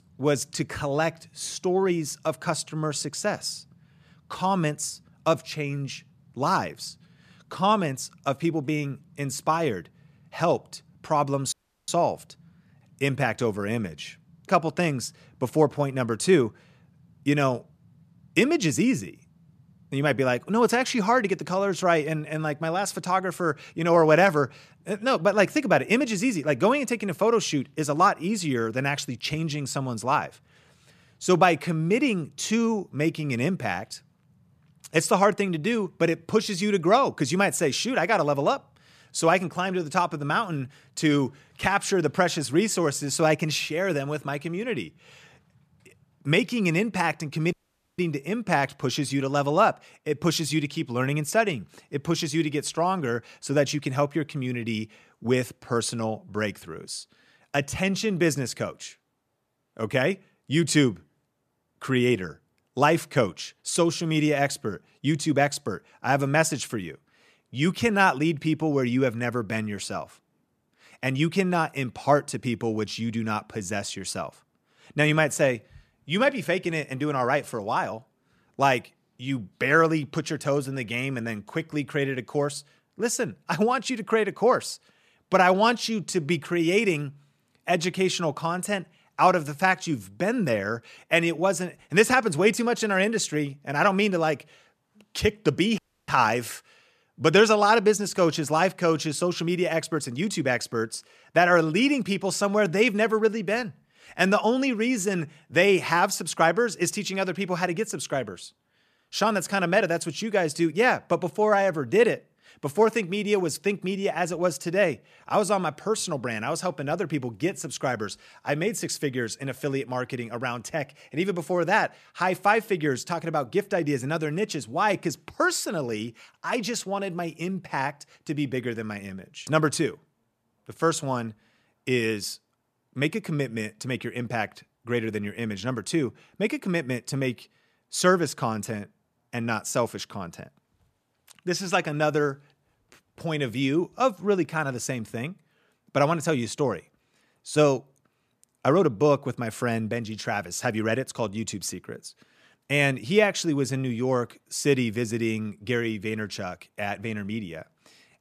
was to collect stories of customer success comments of change lives comments of people being inspired helped problem solved impact over image couple things before point number two you know image is easy and you might be like no it's actually hard to get the colors right and, and like my last photographer you know or whatever no but like think about it image is easy like going and taking a photo shoot is a lot easier than actually changing someone's life so by committing to making an impact it's the hard thing to do, but it pushes you to grow because you might say, shoot, I got to level up so I can climb to the top of the mountain to capture the precious resources so I can share them with my community. Making an impact and committing to impact pushes you to level up. It pushes you to keep learning and studying. It pushes you to get stronger so that you can help your community with personal breakthroughs. Attention business coach, okay? YouTube creator. Life coach, social media expert, YouTube expert, I have a message for you. You cannot lead people where you have never been yourself. And you cannot impart to people which you do not possess yourself. Now, you might say, you might be faking it and doing all right for a while. Like you barely put your toes in the game and then quickly created a course. Listen, I want you to create a course, but I want you to be creating educational content. Out of the fact you've been there and it wasn't, and this happens way too much in our industry. And I don't mean to like kick the beehive, but there's a lot of business coaches, life coaches, social media experts, and YouTube experts that are leading people somewhere they've never really been. And the only reason they have subscribers is teaching other people how to get subscribers. Sean, that's kind of meta. That's what you guys do. Yeah, but before I ever did it, before Think Media was Think Media as it was today, I was on my personal brand. I was helping other people get subscribers. I made six figures in affiliate marketing around tech. And even before that, high five figures talking about gift ideas and other niches. Why? Because personally, I just wanted my impact to be bigger than my image. Number two, the first one is make a commitment to make your impact greater than your image. Number two, make a commitment to make service content and not selfish content. This is like another point of view of really kind of the same thing. But I want to tell you a story. So I wrote a book with my friend Benji Travis. Have you read it? It's called YouTube Secrets. And he actually was in New York City visiting Gary Vaynerchuk at VaynerMedia.